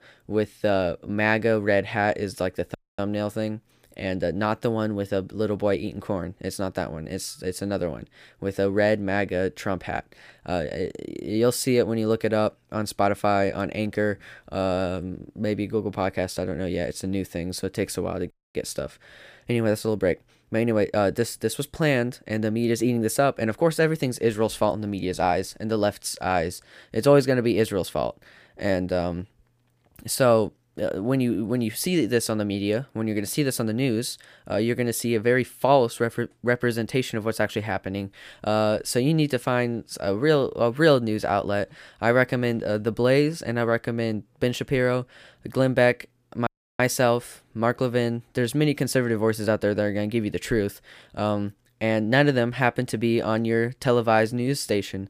with the MAGA red hat. Is like the thumbnail thing. And uh, not the one with a little boy eating corn. It's not that one. It's it's another one with a red MAGA Trump hat. Uh, it, you'll see it when you look it up on Spotify, on Anchor, um, maybe Google Podcasts, I don't know yet. It's a new thing, so it takes a while to get stuff. Anyway, that's a little break. But anyway, uh, this this was planned, and the media is eating this up. And of course, everything's Israel's fault in the media's eyes and the left's eyes. It's always going to be Israel's fault. And um, so. Uh, when you when you see this on the media, when you're going to see this on the news, uh, you're going to see a very false rep- representation of what's actually happening. Uh, so you need to find a real a real news outlet. I recommend uh, the Blaze, and I recommend Ben Shapiro, Glenn Beck, myself, Mark Levin. There's many conservative voices out there that are going to give you the truth, um, and none of them happen to be on your televised news station.